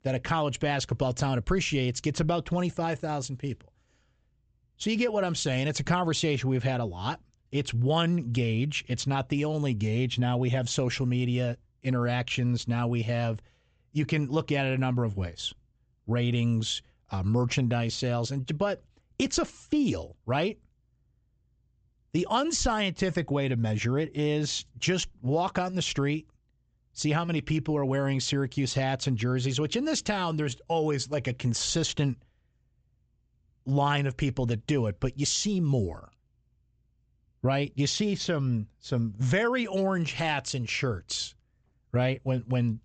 that a college basketball town appreciates gets about 25000 people so you get what i'm saying it's a conversation we've had a lot it's one gauge it's not the only gauge now we have social media interactions now we have you can look at it a number of ways ratings uh, merchandise sales and but it's a feel, right? The unscientific way to measure it is just walk on the street, see how many people are wearing Syracuse hats and jerseys, which in this town there's always like a consistent line of people that do it, but you see more, right? You see some some very orange hats and shirts, right when when